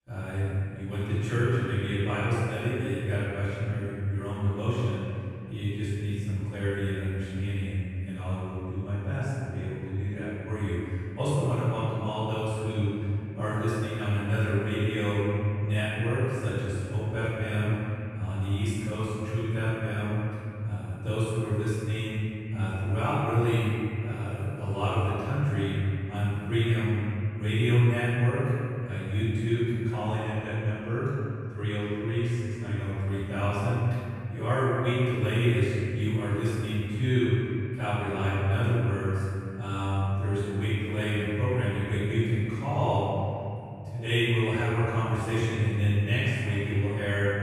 you went to church, or maybe a Bible study that you got a question, or your own devotion. You just need some clarity and understanding, and I will do my best to be able to do that for you. Also, want to welcome all those who are listening on another radio network, such as Hope FM on the East Coast, Truth FM. Uh, those who are listening uh, throughout, really. Uh, a lot of the country on Freedom Radio Network. Uh, you too can call in at that number, 303 690 3000. You are a week delayed as you are listening to Calvary Live. In other words, um, there's a week delay in the programming, but you can call. Today we'll have our conversation, and then next week it will air